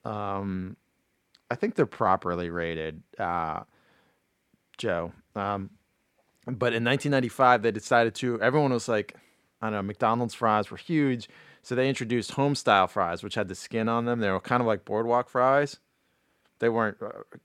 i think they're properly rated uh, joe um, but in 1995 they decided to everyone was like i don't know mcdonald's fries were huge so, they introduced home style fries, which had the skin on them. They were kind of like boardwalk fries. They weren't,